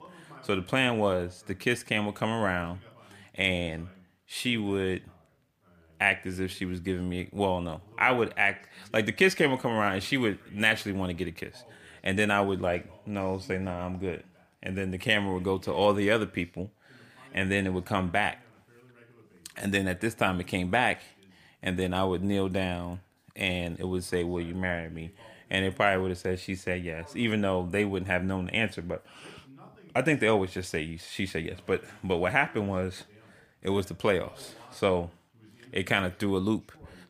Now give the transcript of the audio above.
So the plan was the kiss cam would come around, and she would act as if she was giving me. Well, no, I would act like the kiss cam would come around, and she would naturally want to get a kiss, and then I would like no say no, nah, I'm good, and then the camera would go to all the other people and then it would come back and then at this time it came back and then I would kneel down and it would say will you marry me and it probably would have said she said yes even though they wouldn't have known the answer but i think they always just say she said yes but but what happened was it was the playoffs so it kind of threw a loop